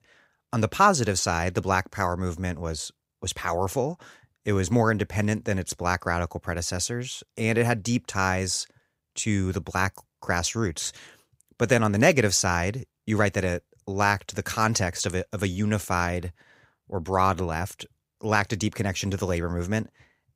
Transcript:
on the positive side, the black power movement was, was powerful. It was more independent than its black radical predecessors, and it had deep ties to the black grassroots. But then on the negative side, you write that it lacked the context of a, of a unified or broad left, lacked a deep connection to the labor movement,